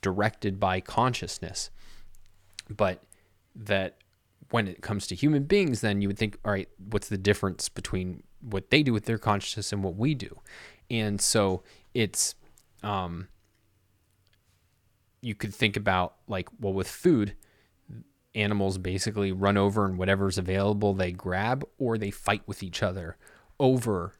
Directed by consciousness, but that when it comes to human beings, then you would think, all right, what's the difference between what they do with their consciousness and what we do? And so it's, um, you could think about like, well, with food, animals basically run over and whatever's available, they grab, or they fight with each other over.